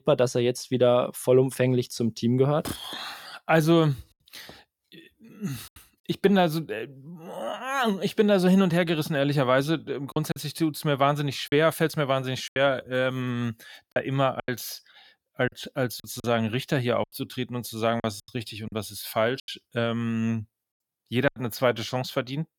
dass er jetzt wieder vollumfänglich zum Team gehört? Also. Ich bin, da so, äh, ich bin da so hin und her gerissen, ehrlicherweise. Grundsätzlich tut es mir wahnsinnig schwer, fällt es mir wahnsinnig schwer, ähm, da immer als, als, als sozusagen Richter hier aufzutreten und zu sagen, was ist richtig und was ist falsch. Ähm, jeder hat eine zweite Chance verdient.